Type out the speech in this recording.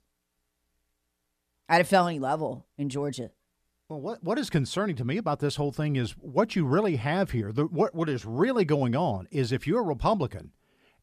at a felony level in Georgia. Well, what what is concerning to me about this whole thing is what you really have here. The, what, what is really going on is if you're a Republican